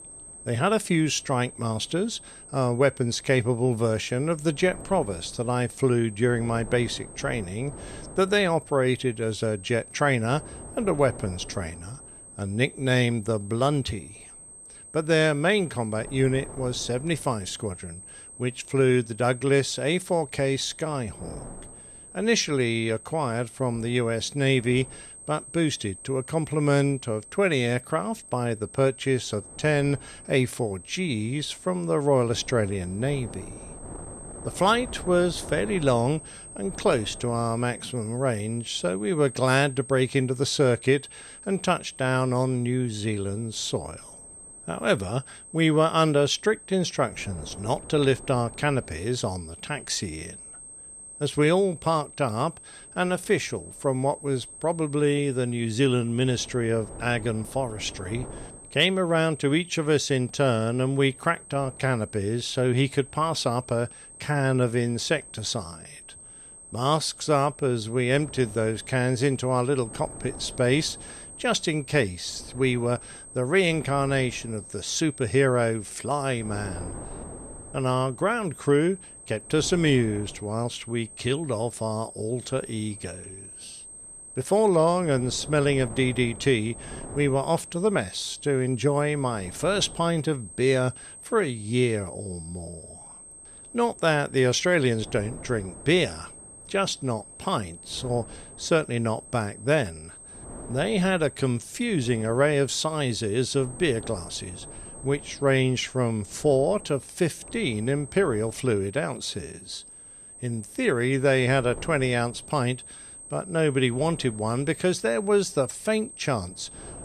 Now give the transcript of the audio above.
they had a few strike masters a weapons capable version of the jet provost that i flew during my basic training that they operated as a jet trainer and a weapons trainer and nicknamed the blunty but their main combat unit was 75 Squadron, which flew the Douglas A4K Skyhawk, initially acquired from the US Navy, but boosted to a complement of 20 aircraft by the purchase of 10 A4Gs from the Royal Australian Navy. The flight was fairly long and close to our maximum range, so we were glad to break into the circuit and touch down on New Zealand's soil. However, we were under strict instructions not to lift our canopies on the taxi in. As we all parked up, an official from what was probably the New Zealand Ministry of Ag and Forestry came around to each of us in turn and we cracked our canopies so he could pass up a can of insecticide. Masks up as we emptied those cans into our little cockpit space. Just in case we were the reincarnation of the superhero Flyman. And our ground crew kept us amused whilst we killed off our alter egos. Before long, and smelling of DDT, we were off to the mess to enjoy my first pint of beer for a year or more. Not that the Australians don't drink beer, just not pints, or certainly not back then. They had a confusing array of sizes of beer glasses, which ranged from four to fifteen imperial fluid ounces. In theory they had a twenty-ounce pint, but nobody wanted one because there was the faint chance